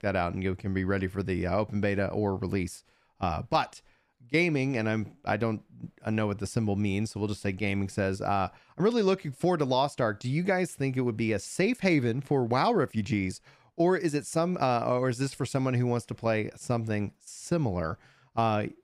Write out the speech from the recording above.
that out and you can be ready for the uh, open beta or release. Uh, but gaming, and I'm—I don't I know what the symbol means, so we'll just say gaming. Says uh, I'm really looking forward to Lost Ark. Do you guys think it would be a safe haven for WoW refugees, or is it some, uh, or is this for someone who wants to play something similar? uh